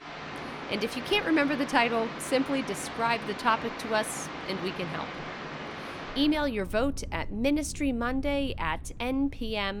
And if you can't remember the title, simply describe the topic to us and we can help. Email your vote at ministrymonday at